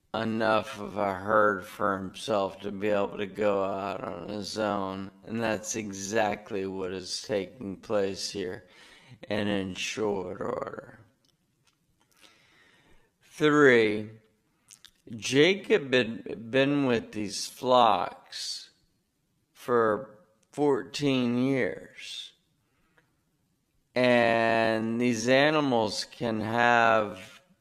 enough of a herd for himself to be able to go out on his own and that's exactly what is taking place here and in short order three jacob had been with these flocks for fourteen years and these animals can have